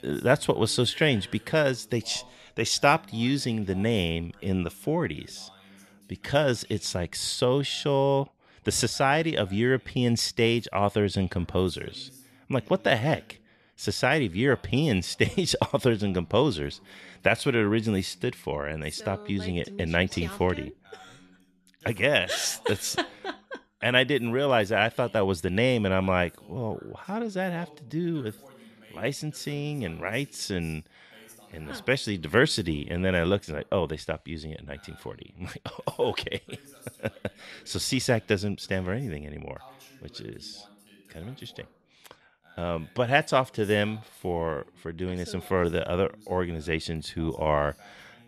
that's what was so strange because they sh- they stopped using the name in the forties because it's like social the Society of European Stage Authors and Composers. I'm like, what the heck? Society of European Stage Authors and Composers. That's what it originally stood for, and they so, stopped using like, it, it in 1940. In? I guess that's. And I didn't realize that. I thought that was the name. And I'm like, well, how does that have to do with licensing and rights and and especially huh. diversity? And then I looked and I'm like, oh, they stopped using it in nineteen forty. I'm like, oh, okay. so CSAC doesn't stand for anything anymore, which is kind of interesting. Um, but hats off to them for for doing awesome. this and for the other organizations who are